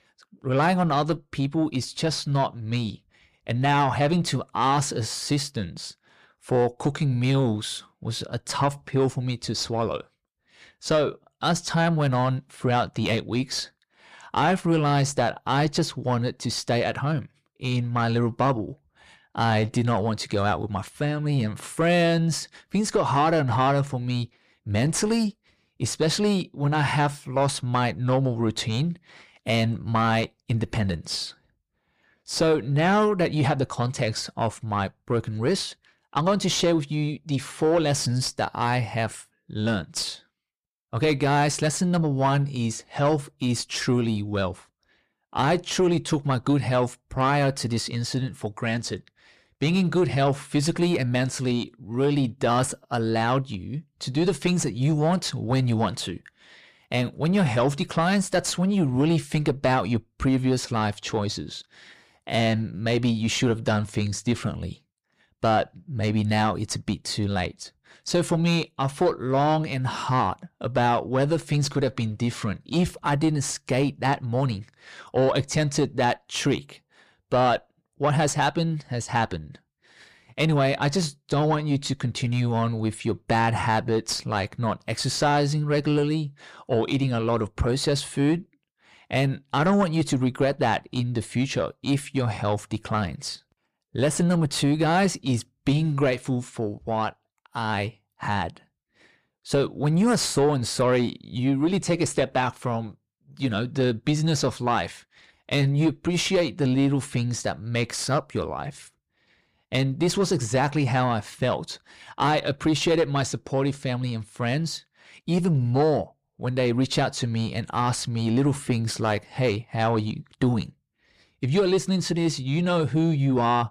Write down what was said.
Relying on other people is just not me. And now having to ask assistance for cooking meals was a tough pill for me to swallow. So, as time went on throughout the eight weeks, I've realized that I just wanted to stay at home in my little bubble. I did not want to go out with my family and friends. Things got harder and harder for me mentally, especially when I have lost my normal routine. And my independence. So now that you have the context of my broken wrist, I'm going to share with you the four lessons that I have learned. Okay, guys, lesson number one is health is truly wealth. I truly took my good health prior to this incident for granted. Being in good health physically and mentally really does allow you to do the things that you want when you want to. And when your health declines, that's when you really think about your previous life choices. And maybe you should have done things differently. But maybe now it's a bit too late. So for me, I thought long and hard about whether things could have been different if I didn't skate that morning or attempted that trick. But what has happened has happened anyway i just don't want you to continue on with your bad habits like not exercising regularly or eating a lot of processed food and i don't want you to regret that in the future if your health declines lesson number two guys is being grateful for what i had so when you are sore and sorry you really take a step back from you know the business of life and you appreciate the little things that makes up your life and this was exactly how I felt. I appreciated my supportive family and friends even more when they reach out to me and ask me little things like, "Hey, how are you doing?" If you are listening to this, you know who you are.